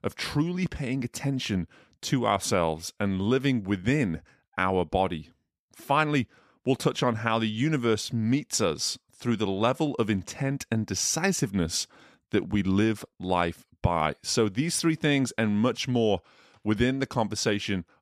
of truly paying attention to ourselves and living within our body. Finally, we'll touch on how the universe meets us through the level of intent and decisiveness that we live life by. So, these three things and much more. Within the conversation